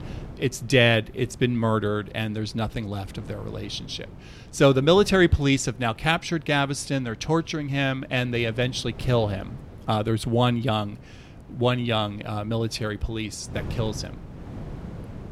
it's dead it's been murdered and there's nothing left of their relationship so the military police have now captured gaveston they're torturing him and they eventually kill him uh, there's one young one young uh, military police that kills him